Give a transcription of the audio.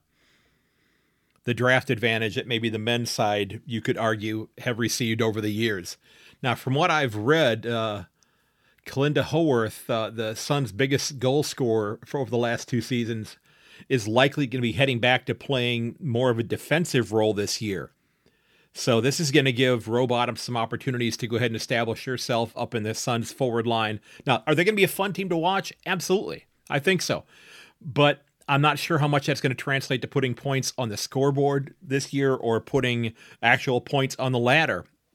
the draft advantage that maybe the men's side you could argue have received over the years. Now, from what I've read, uh, Kalinda Haworth, uh, the Suns' biggest goal scorer for over the last two seasons, is likely going to be heading back to playing more of a defensive role this year. So this is going to give Robottom some opportunities to go ahead and establish herself up in the Suns' forward line. Now, are they going to be a fun team to watch? Absolutely, I think so. But I'm not sure how much that's going to translate to putting points on the scoreboard this year or putting actual points on the ladder